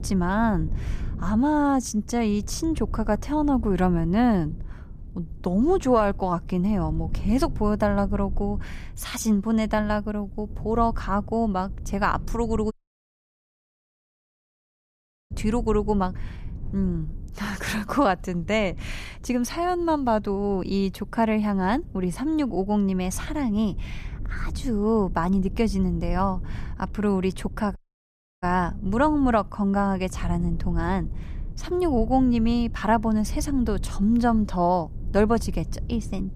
아마 진짜 이친 조카가 태어나고 이러면은, 너무 좋아할 것 같긴 해요. 뭐, 계속 보여달라 그러고, 사진 보내달라 그러고, 보러 가고, 막, 제가 앞으로 그러고, 뒤로 그러고, 막, 음, 그럴 것 같은데, 지금 사연만 봐도 이 조카를 향한 우리 3650님의 사랑이, 아주 많이 느껴지는데요. 앞으로 우리 조카가 무럭무럭 건강하게 자라는 동안 삼육오공 님이 바라보는 세상도 점점 더 넓어지겠죠. 1cm,